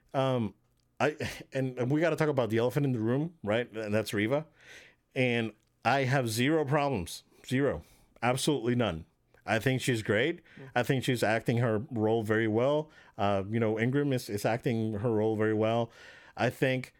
um i and we gotta talk about the elephant in the room right and that's riva and i have zero problems zero absolutely none i think she's great mm-hmm. i think she's acting her role very well uh, you know ingram is, is acting her role very well i think